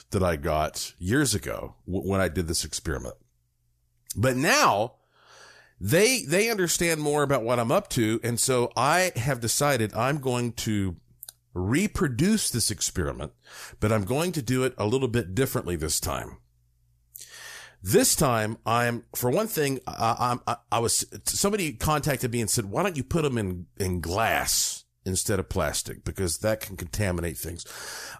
that i got years ago w- when i did this experiment but now they they understand more about what i'm up to and so i have decided i'm going to reproduce this experiment but i'm going to do it a little bit differently this time this time i'm for one thing i i, I was somebody contacted me and said why don't you put them in in glass instead of plastic because that can contaminate things